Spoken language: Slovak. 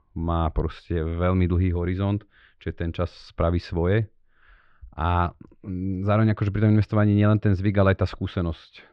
má proste veľmi dlhý horizont, čo ten čas spraví svoje. A zároveň akože pri tom investovaní nie len ten zvyk, ale aj tá skúsenosť,